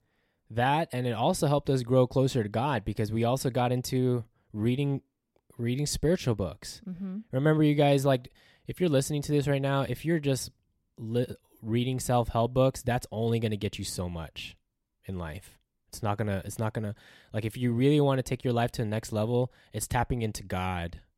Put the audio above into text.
that and it also helped us grow closer to god because we also got into reading, reading spiritual books mm-hmm. remember you guys like if you're listening to this right now if you're just li- reading self-help books that's only going to get you so much in life it's not going to it's not going to like if you really want to take your life to the next level it's tapping into god